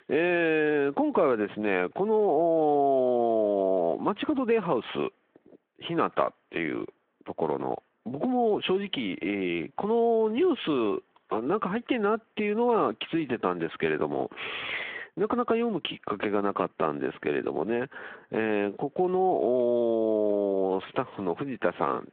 えー、今回はですね、この街角デイハウスひなたっていうところの、僕も正直、えー、このニュース、なんか入ってんなっていうのは気づいてたんですけれども、なかなか読むきっかけがなかったんですけれどもね、えー、ここのスタッフの藤田さん